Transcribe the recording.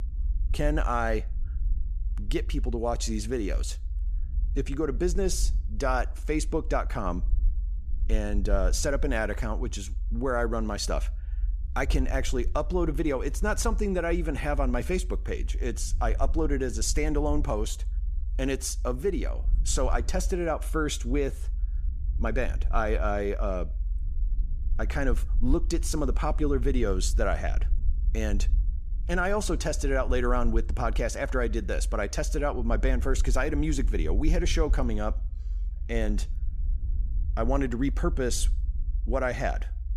can I get people to watch these videos? If you go to business.facebook.com and, uh, set up an ad account, which is where I run my stuff, I can actually upload a video. It's not something that I even have on my Facebook page. It's, I upload it as a standalone post and it's a video. So I tested it out first with my band. I, I, uh, I kind of looked at some of the popular videos that I had and and I also tested it out later on with the podcast after I did this but I tested it out with my band first cuz I had a music video. We had a show coming up and I wanted to repurpose what I had,